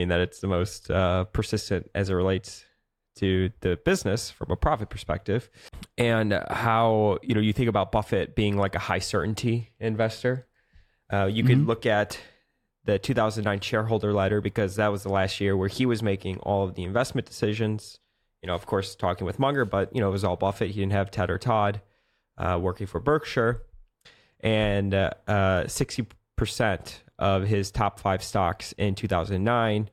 that it's the most uh, persistent as it relates to the business from a profit perspective. And how you know you think about Buffett being like a high certainty investor. Uh, you mm-hmm. could look at the 2009 shareholder letter because that was the last year where he was making all of the investment decisions. You know, of course, talking with Munger, but you know it was all Buffett. He didn't have Ted or Todd uh, working for Berkshire. And uh, uh, 60% of his top five stocks in